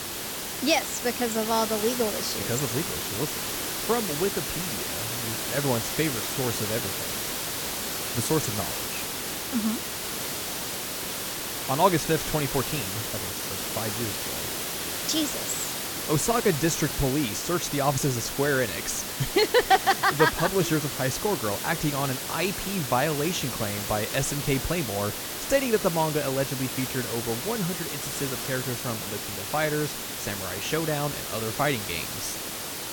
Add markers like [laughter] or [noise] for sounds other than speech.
yes because of all the legal issues because of legal issues from wikipedia everyone's favorite source of everything the source of knowledge mm-hmm. on august 5th 2014 that was like five years ago jesus osaka district police searched the offices of square enix [laughs] the [laughs] publishers of high score girl acting on an ip violation claim by snk playmore stating that the manga allegedly featured over 100 instances of characters from the king of fighters samurai showdown and other fighting games